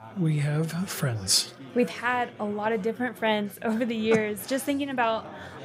We have friends. We've had a lot of different friends over the years. just thinking about